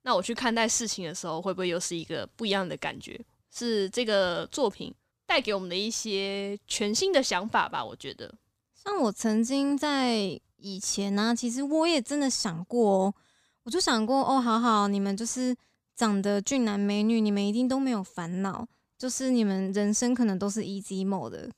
那我去看待事情的时候，会不会又是一个不一样的感觉？是这个作品。带给我们的一些全新的想法吧，我觉得，像我曾经在以前呢、啊，其实我也真的想过，哦，我就想过哦，好好，你们就是长得俊男美女，你们一定都没有烦恼，就是你们人生可能都是 easy mode 的